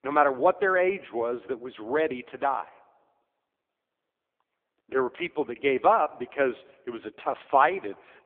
no matter what their age was, that was ready to die. There were people that gave up because it was a tough fight.